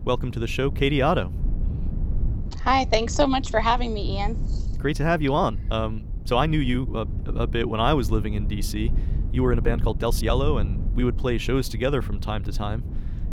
welcome to the show katie otto Hi, thanks so much for having me, Ian. Great to have you on. Um, so, I knew you uh, a bit when I was living in DC. You were in a band called Del Cielo, and we would play shows together from time to time.